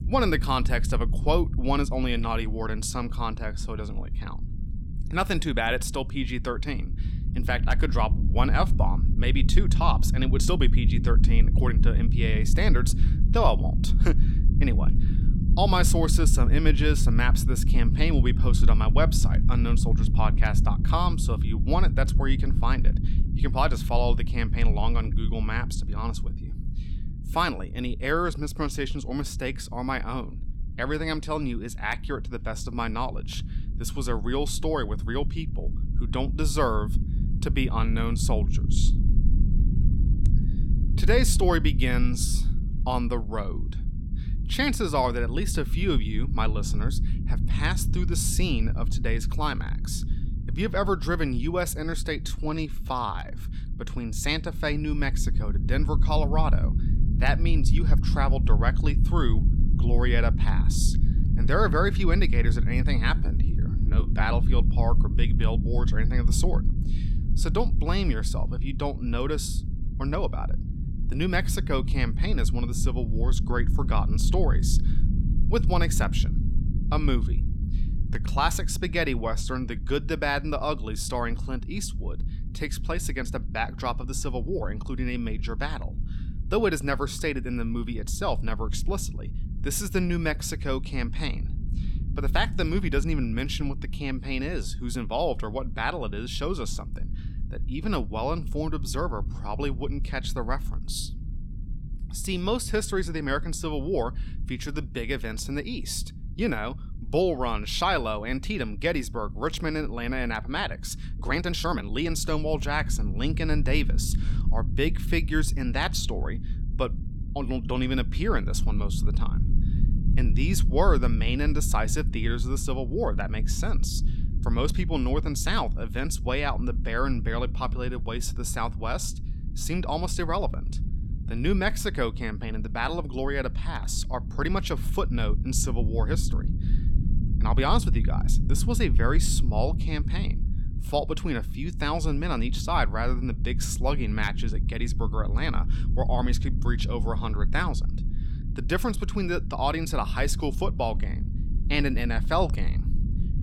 one in the context of a quote, one is only a naughty word in some context so it doesn't really count. Nothing too bad. It's still PG-13. In fact, I could drop one F-bomb, maybe two tops, and it would still be PG-13 according to MPAA standards, though I won't. anyway, all my sources, some images, some maps of this campaign will be posted on my website, UnknownSoldiersPodcast.com. So if you want it, that's where you can find it. You can probably just follow the campaign along on Google Maps, to be honest with you. Finally, any errors, mispronunciations, or mistakes are my own. Everything I'm telling you is accurate to the best of my knowledge. This was a real story with real people who don't deserve to be unknown soldiers. Today's story begins on the road. Chances are that at least a few of you, my listeners, have passed through the scene of today's climax. If you've ever driven US Interstate 25 between Santa Fe, New Mexico to Denver, Colorado, that means you have traveled directly through Glorieta Pass. And there are very few indicators that anything happened here no battlefield park or big billboards or anything of the sort. So don't blame yourself if you don't notice or know about it. The New Mexico Campaign is one of the Civil War's great forgotten stories. With one exception a movie. The classic spaghetti western, The Good, the Bad, and the Ugly, starring Clint Eastwood, takes place against a backdrop of the Civil War, including a major battle. Though it is never stated in the movie itself, never explicitly, this is the New Mexico Campaign. But the fact that the movie doesn't even mention what the campaign is, who's involved, or what battle it is, shows us something. That even a well informed observer probably wouldn't catch the reference. See, most histories of the American Civil War feature the big events in the East. You know, Bull Run, Shiloh, Antietam, Gettysburg, Richmond, Atlanta, and Appomattox, Grant and Sherman, Lee and Stonewall Jackson, Lincoln and Davis are big figures in that story, but don't even appear in this one most of the time. And these were the main and decisive theaters of the Civil War. That makes sense. For most people north and south, events way out in the barren, barely populated wastes of the southwest seemed almost irrelevant. The New Mexico campaign and the Battle of Glorieta Pass are pretty much a footnote in Civil War history. And I'll be honest with you guys, this was a very small campaign, fought between a few thousand men on each side rather than the big slugging matches at Gettysburg or Atlanta where armies could breach over 100,000. The difference between the audience at a high school football game and an NFL game